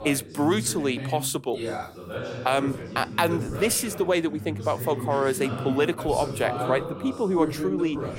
is brutally possible. Um, and this is the way that we think about folk horror as a political object, right? The people who are truly